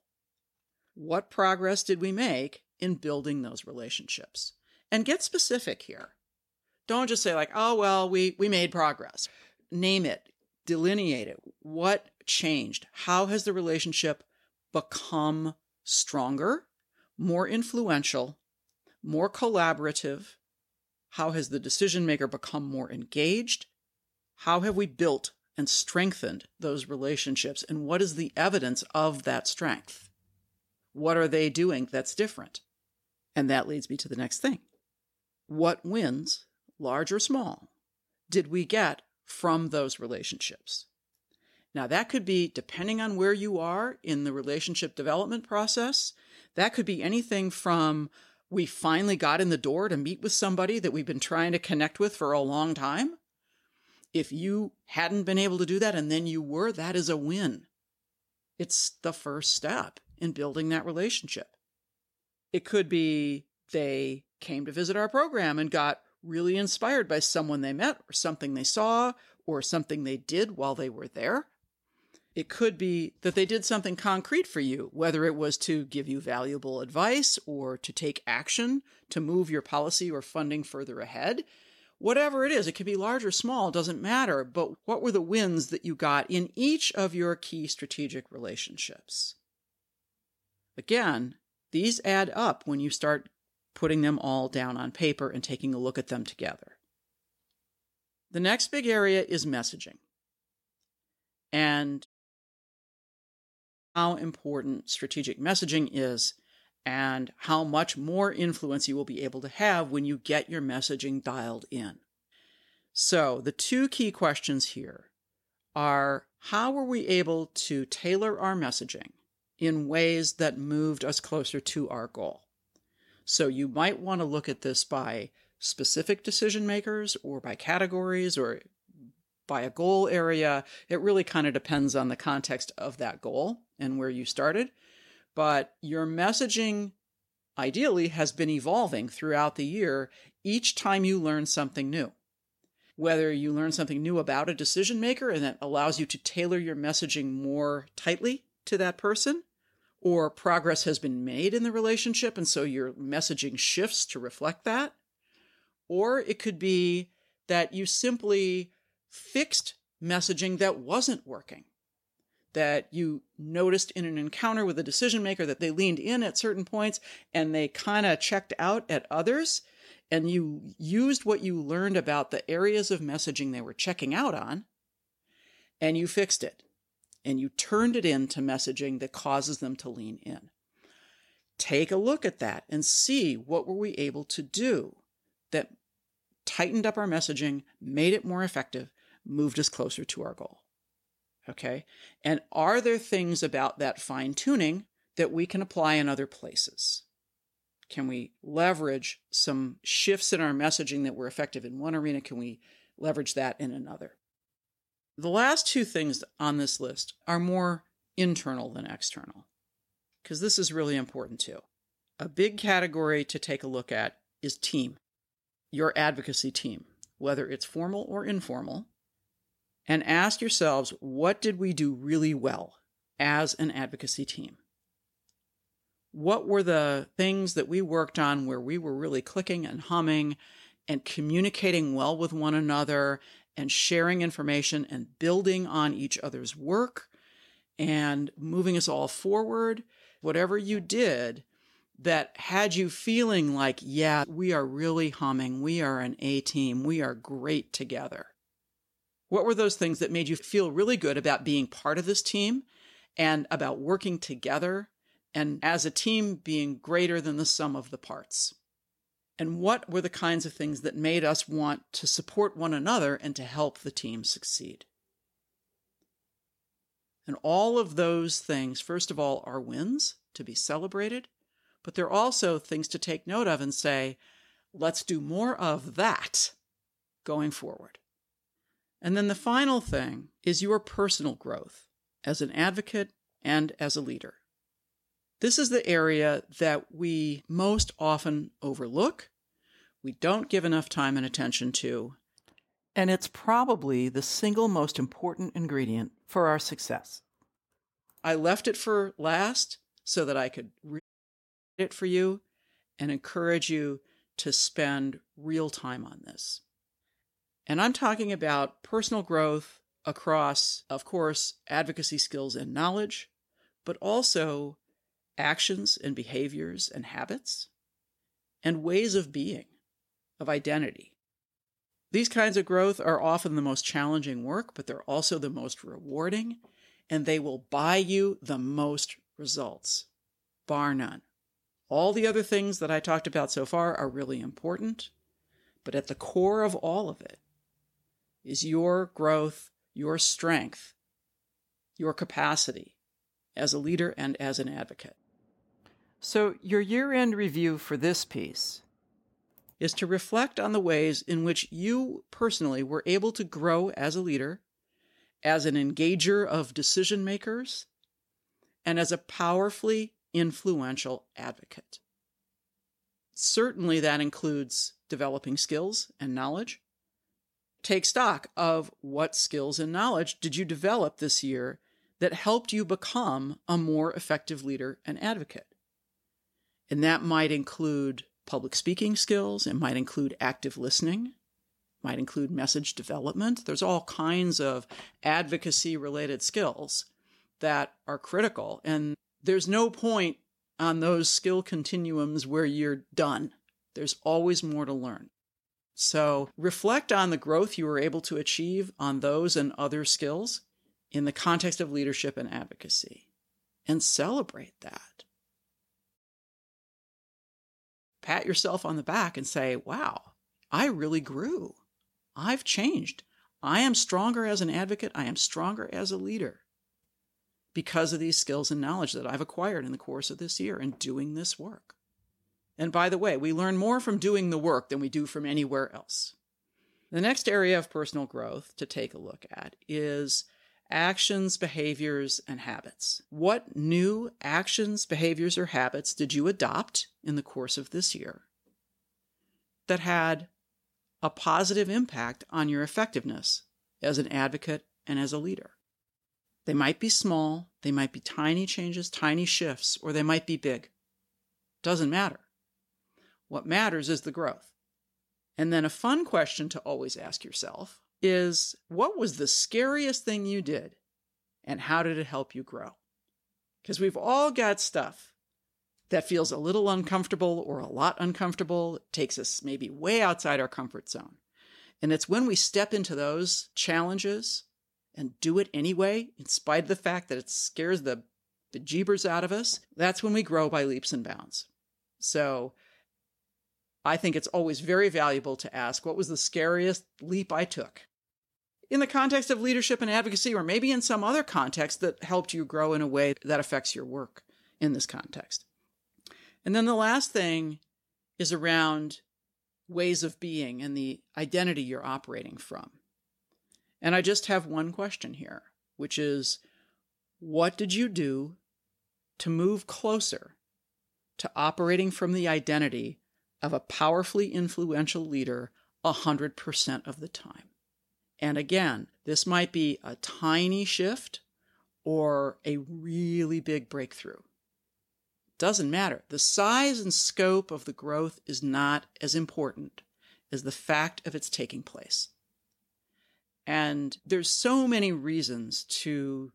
what progress did we make in building those relationships? And get specific here. Don't just say, like, oh, well, we, we made progress. Name it. Delineate it. What changed? How has the relationship become stronger, more influential, more collaborative? How has the decision maker become more engaged? How have we built and strengthened those relationships? And what is the evidence of that strength? What are they doing that's different? And that leads me to the next thing. What wins, large or small, did we get? From those relationships. Now that could be depending on where you are in the relationship development process. That could be anything from we finally got in the door to meet with somebody that we've been trying to connect with for a long time. If you hadn't been able to do that and then you were, that is a win. It's the first step in building that relationship. It could be they came to visit our program and got Really inspired by someone they met or something they saw or something they did while they were there. It could be that they did something concrete for you, whether it was to give you valuable advice or to take action to move your policy or funding further ahead. Whatever it is, it could be large or small, doesn't matter. But what were the wins that you got in each of your key strategic relationships? Again, these add up when you start. Putting them all down on paper and taking a look at them together. The next big area is messaging. And how important strategic messaging is and how much more influence you will be able to have when you get your messaging dialed in. So the two key questions here are how were we able to tailor our messaging in ways that moved us closer to our goal? So, you might want to look at this by specific decision makers or by categories or by a goal area. It really kind of depends on the context of that goal and where you started. But your messaging, ideally, has been evolving throughout the year each time you learn something new. Whether you learn something new about a decision maker and that allows you to tailor your messaging more tightly to that person. Or progress has been made in the relationship. And so your messaging shifts to reflect that. Or it could be that you simply fixed messaging that wasn't working, that you noticed in an encounter with a decision maker that they leaned in at certain points and they kind of checked out at others and you used what you learned about the areas of messaging they were checking out on and you fixed it and you turned it into messaging that causes them to lean in. Take a look at that and see what were we able to do that tightened up our messaging, made it more effective, moved us closer to our goal. Okay? And are there things about that fine tuning that we can apply in other places? Can we leverage some shifts in our messaging that were effective in one arena can we leverage that in another? The last two things on this list are more internal than external, because this is really important too. A big category to take a look at is team, your advocacy team, whether it's formal or informal, and ask yourselves what did we do really well as an advocacy team? What were the things that we worked on where we were really clicking and humming and communicating well with one another? And sharing information and building on each other's work and moving us all forward. Whatever you did that had you feeling like, yeah, we are really humming. We are an A team. We are great together. What were those things that made you feel really good about being part of this team and about working together and as a team being greater than the sum of the parts? And what were the kinds of things that made us want to support one another and to help the team succeed? And all of those things, first of all, are wins to be celebrated, but they're also things to take note of and say, let's do more of that going forward. And then the final thing is your personal growth as an advocate and as a leader. This is the area that we most often overlook, we don't give enough time and attention to, and it's probably the single most important ingredient for our success. I left it for last so that I could really highlight it for you and encourage you to spend real time on this. And I'm talking about personal growth across, of course, advocacy skills and knowledge, but also. Actions and behaviors and habits and ways of being of identity. These kinds of growth are often the most challenging work, but they're also the most rewarding and they will buy you the most results, bar none. All the other things that I talked about so far are really important, but at the core of all of it is your growth, your strength, your capacity as a leader and as an advocate. So, your year end review for this piece is to reflect on the ways in which you personally were able to grow as a leader, as an engager of decision makers, and as a powerfully influential advocate. Certainly, that includes developing skills and knowledge. Take stock of what skills and knowledge did you develop this year that helped you become a more effective leader and advocate. And that might include public speaking skills. It might include active listening, it might include message development. There's all kinds of advocacy related skills that are critical. And there's no point on those skill continuums where you're done. There's always more to learn. So reflect on the growth you were able to achieve on those and other skills in the context of leadership and advocacy and celebrate that. pat yourself on the back and say, Wow, I really grew. I've changed. I am stronger as an advocate. I am stronger as a leader because of these skills and knowledge that I've acquired in the course of this year and doing this work. And by the way, we learn more from doing the work than we do from anywhere else. The next area of personal growth to take a look at is. Actions, behaviors, and habits. What new actions, behaviors, or habits did you adopt in the course of this year that had a positive impact on your effectiveness as an advocate and as a leader? They might be small. They might be tiny changes, tiny shifts, or they might be big. Doesn't matter. What matters is the growth. And then a fun question to always ask yourself is what was the scariest thing you did and how did it help you grow? Because we've all got stuff that feels a little uncomfortable or a lot uncomfortable, it takes us maybe way outside our comfort zone. And it's when we step into those challenges and do it anyway, in spite of the fact that it scares the jeebers out of us, that's when we grow by leaps and bounds. So... I think it's always very valuable to ask what was the scariest leap I took in the context of leadership and advocacy, or maybe in some other context that helped you grow in a way that affects your work in this context. And then the last thing is around ways of being and the identity you're operating from. And I just have one question here, which is what did you do to move closer to operating from the identity? Of a powerfully influential leader 100% of the time. And again, this might be a tiny shift or a really big breakthrough. It doesn't matter. The size and scope of the growth is not as important as the fact of it's taking place. And there's so many reasons to